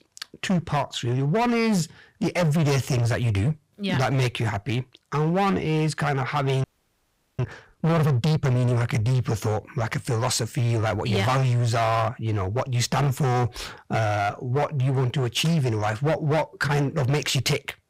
two parts really one is the everyday things that you do yeah. that make you happy and one is kind of having more of a deeper meaning like a deeper thought like a philosophy like what your yeah. values are you know what you stand for uh what you want to achieve in life what what kind of makes you tick